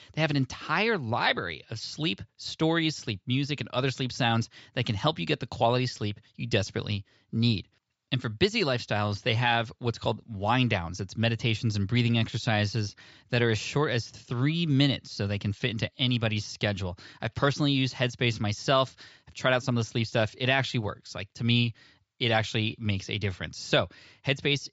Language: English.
they have an entire library of sleep stories, sleep music, and other sleep sounds that can help you get the quality sleep you desperately need. And for busy lifestyles, they have what's called wind downs. It's meditations and breathing exercises that are as short as three minutes so they can fit into anybody's schedule. I personally use Headspace myself. I've tried out some of the sleep stuff. It actually works. Like to me, it actually makes a difference. So, Headspace,